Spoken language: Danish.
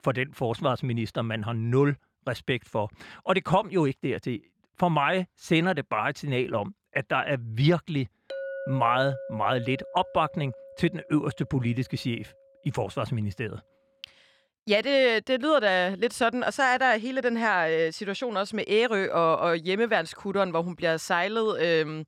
for den forsvarsminister, man har nul respekt for. Og det kom jo ikke dertil. For mig sender det bare et signal om, at der er virkelig meget, meget lidt opbakning til den øverste politiske chef i forsvarsministeriet. Ja, det, det lyder da lidt sådan. Og så er der hele den her øh, situation også med Ærø og, og hjemmeværnskutteren, hvor hun bliver sejlet